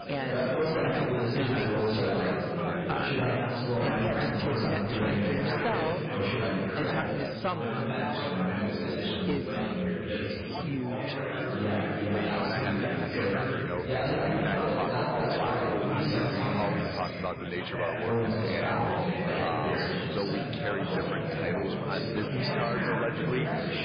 and you know and make those changes yeah um, and yeah just taking that time for yourself and talking to someone is huge yeah you know and i have to echo that you know you and i have talked a lot over the years we've always talked about the nature of our work and and um, though we carry different titles on business cards allegedly